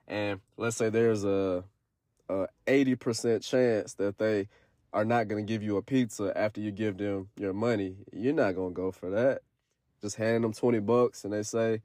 and let's say there's a a eighty percent chance that they are not gonna give you a pizza after you give them your money, you're not gonna go for that. Just hand them twenty bucks and they say,